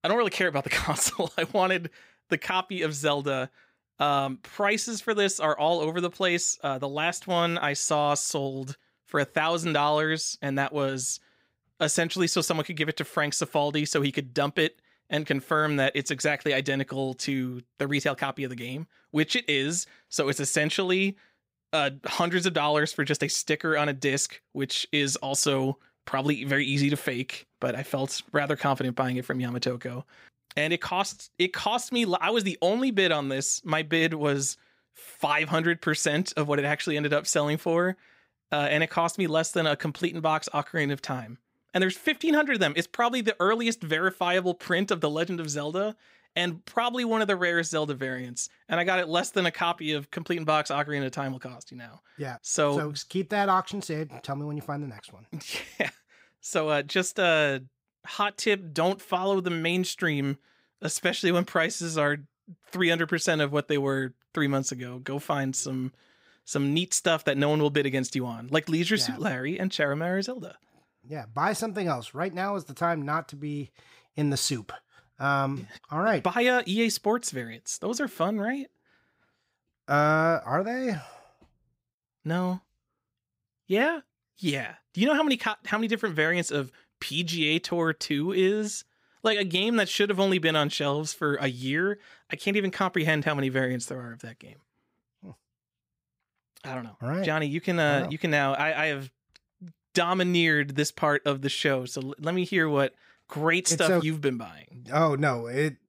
I don't really care about the console. I wanted the copy of Zelda... Um, prices for this are all over the place. uh The last one I saw sold for a thousand dollars, and that was essentially so someone could give it to Frank Sefaldi so he could dump it and confirm that it's exactly identical to the retail copy of the game, which it is, so it's essentially uh, hundreds of dollars for just a sticker on a disc, which is also probably very easy to fake, but I felt rather confident buying it from Yamatoko. And it cost, it cost me... I was the only bid on this. My bid was 500% of what it actually ended up selling for. Uh, and it cost me less than a complete-in-box Ocarina of Time. And there's 1,500 of them. It's probably the earliest verifiable print of The Legend of Zelda. And probably one of the rarest Zelda variants. And I got it less than a copy of complete-in-box Ocarina of Time will cost you now. Yeah. So, so keep that auction saved. Tell me when you find the next one. Yeah. So uh, just... Uh, Hot tip: Don't follow the mainstream, especially when prices are three hundred percent of what they were three months ago. Go find some some neat stuff that no one will bid against you on, like Leisure yeah. Suit Larry and Chara Mara Zelda. Yeah, buy something else. Right now is the time not to be in the soup. Um, yeah. All right, buy a EA Sports variants. Those are fun, right? Uh, are they? No. Yeah. Yeah. Do you know how many co- how many different variants of PGA Tour 2 is like a game that should have only been on shelves for a year. I can't even comprehend how many variants there are of that game. Hmm. I don't know. All right. Johnny, you can uh I you can now I, I have domineered this part of the show, so l- let me hear what great it's stuff a, you've been buying. Oh no, it